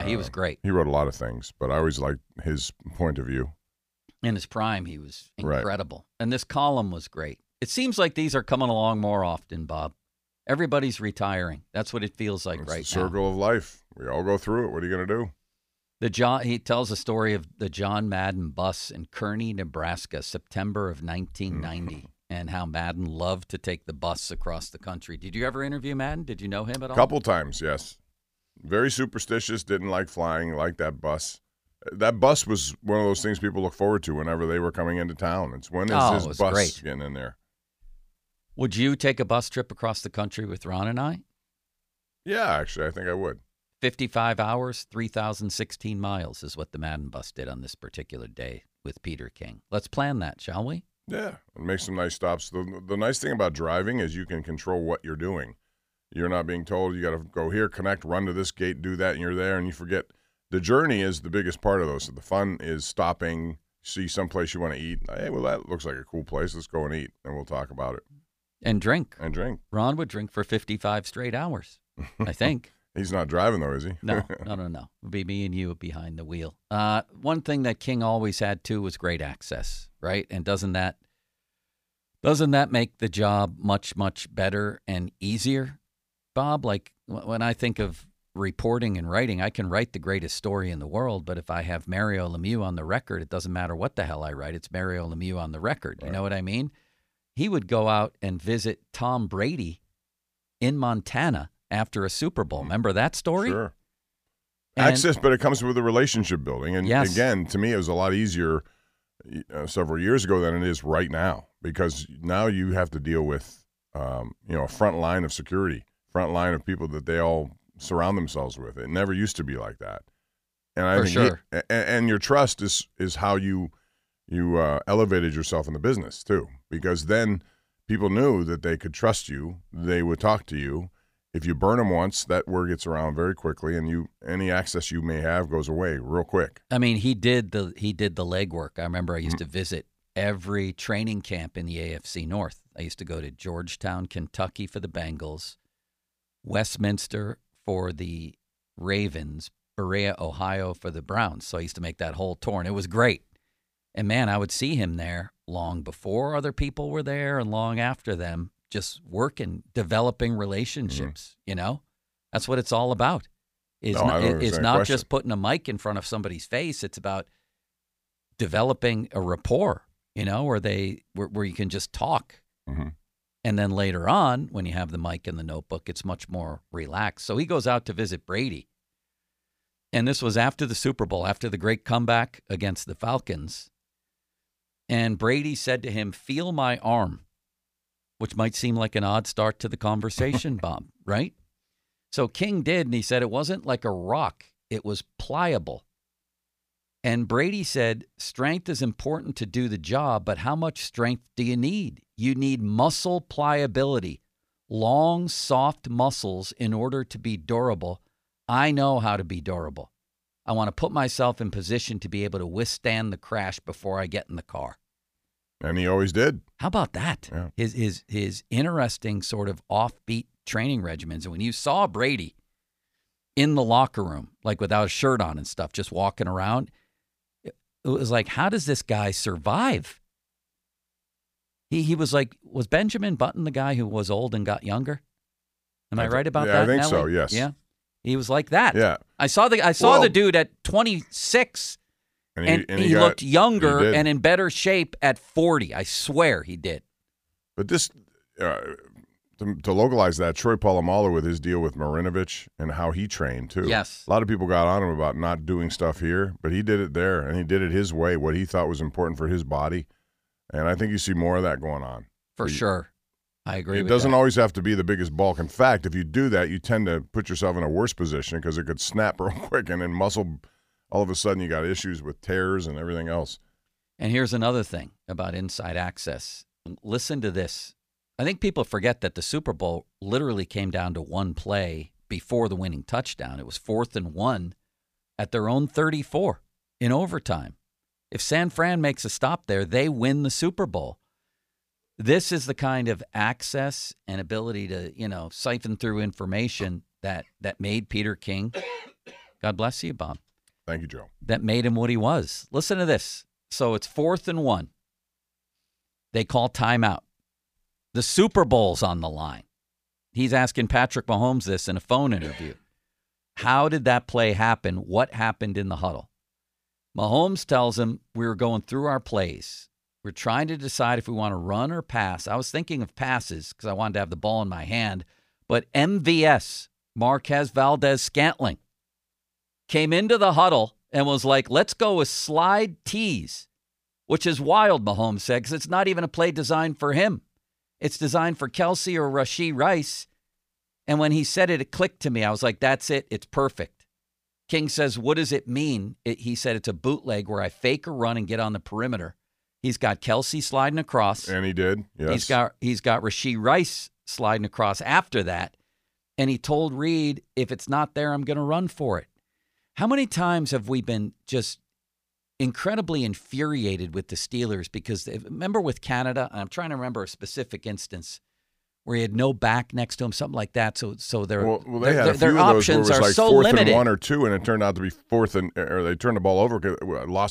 uh, he was great. He wrote a lot of things, but I always liked his point of view. In his prime, he was incredible, right. and this column was great. It seems like these are coming along more often, Bob. Everybody's retiring. That's what it feels like it's right the now. Circle of life. We all go through it. What are you going to do? The John. He tells the story of the John Madden bus in Kearney, Nebraska, September of nineteen ninety. and how Madden loved to take the bus across the country. Did you ever interview Madden? Did you know him at all? A couple times, yes. Very superstitious, didn't like flying, Like that bus. That bus was one of those things people look forward to whenever they were coming into town. It's when there's this oh, bus great. getting in there. Would you take a bus trip across the country with Ron and I? Yeah, actually, I think I would. 55 hours, 3,016 miles is what the Madden bus did on this particular day with Peter King. Let's plan that, shall we? yeah and make some nice stops the the nice thing about driving is you can control what you're doing you're not being told you got to go here connect run to this gate do that and you're there and you forget the journey is the biggest part of those so the fun is stopping see some place you want to eat hey well that looks like a cool place let's go and eat and we'll talk about it and drink and drink ron would drink for 55 straight hours i think he's not driving though is he no no no, no. it would be me and you behind the wheel uh, one thing that king always had too was great access right and doesn't that doesn't that make the job much much better and easier bob like when i think of reporting and writing i can write the greatest story in the world but if i have mario lemieux on the record it doesn't matter what the hell i write it's mario lemieux on the record right. you know what i mean he would go out and visit tom brady in montana after a Super Bowl, remember that story? Sure. Access, but it comes with a relationship building. And yes. again, to me, it was a lot easier uh, several years ago than it is right now because now you have to deal with um, you know a front line of security, front line of people that they all surround themselves with. It never used to be like that. And I For think sure. It, and, and your trust is is how you you uh, elevated yourself in the business too because then people knew that they could trust you. They would talk to you if you burn them once that word gets around very quickly and you any access you may have goes away real quick i mean he did the he did the legwork i remember i used to visit every training camp in the afc north i used to go to georgetown kentucky for the bengals westminster for the ravens berea ohio for the browns so i used to make that whole tour and it was great and man i would see him there long before other people were there and long after them just working, developing relationships, mm-hmm. you know? That's what it's all about. It's no, not, it, it's not just putting a mic in front of somebody's face. It's about developing a rapport, you know, where, they, where, where you can just talk. Mm-hmm. And then later on, when you have the mic and the notebook, it's much more relaxed. So he goes out to visit Brady. And this was after the Super Bowl, after the great comeback against the Falcons. And Brady said to him, Feel my arm. Which might seem like an odd start to the conversation, Bob, right? So King did, and he said it wasn't like a rock, it was pliable. And Brady said, Strength is important to do the job, but how much strength do you need? You need muscle pliability, long, soft muscles in order to be durable. I know how to be durable. I want to put myself in position to be able to withstand the crash before I get in the car. And he always did. How about that? Yeah. His his his interesting sort of offbeat training regimens. And when you saw Brady in the locker room, like without a shirt on and stuff, just walking around, it was like, how does this guy survive? He he was like, was Benjamin Button the guy who was old and got younger? Am I, I right about yeah, that? I think Nelly? so. Yes. Yeah. He was like that. Yeah. I saw the I saw well, the dude at twenty six. And, and he, and he, he looked got, younger he and in better shape at forty. I swear he did. But this, uh, to, to localize that, Troy Polamalu with his deal with Marinovich and how he trained too. Yes, a lot of people got on him about not doing stuff here, but he did it there, and he did it his way. What he thought was important for his body, and I think you see more of that going on. For he, sure, I agree. It with doesn't that. always have to be the biggest bulk. In fact, if you do that, you tend to put yourself in a worse position because it could snap real quick and then muscle all of a sudden you got issues with tears and everything else. and here's another thing about inside access listen to this i think people forget that the super bowl literally came down to one play before the winning touchdown it was fourth and one at their own 34 in overtime if san fran makes a stop there they win the super bowl this is the kind of access and ability to you know siphon through information that that made peter king god bless you bob. Thank you, Joe. That made him what he was. Listen to this. So it's fourth and one. They call timeout. The Super Bowl's on the line. He's asking Patrick Mahomes this in a phone interview. How did that play happen? What happened in the huddle? Mahomes tells him we were going through our plays, we're trying to decide if we want to run or pass. I was thinking of passes because I wanted to have the ball in my hand, but MVS, Marquez Valdez Scantling. Came into the huddle and was like, "Let's go with slide tease," which is wild. Mahomes said, "Cause it's not even a play designed for him; it's designed for Kelsey or Rasheed Rice." And when he said it, it clicked to me. I was like, "That's it; it's perfect." King says, "What does it mean?" It, he said, "It's a bootleg where I fake a run and get on the perimeter." He's got Kelsey sliding across, and he did. Yes. he's got he's got Rasheed Rice sliding across after that, and he told Reed, "If it's not there, I'm going to run for it." How many times have we been just incredibly infuriated with the Steelers? Because remember with Canada, I'm trying to remember a specific instance where he had no back next to him, something like that. So, so their their options are so limited. One or two, and it turned out to be fourth and or they turned the ball over,